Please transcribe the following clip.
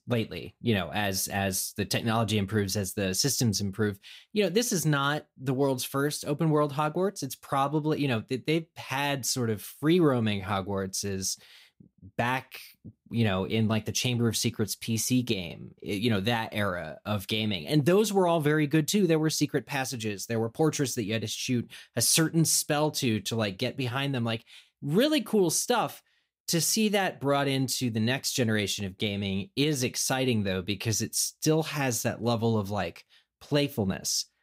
lately, you know, as as the technology improves as the systems improve. You know, this is not the world's first open world Hogwarts. It's probably, you know, they've had sort of free Roaming Hogwarts is back, you know, in like the Chamber of Secrets PC game, you know, that era of gaming. And those were all very good too. There were secret passages, there were portraits that you had to shoot a certain spell to to like get behind them. Like, really cool stuff. To see that brought into the next generation of gaming is exciting though, because it still has that level of like playfulness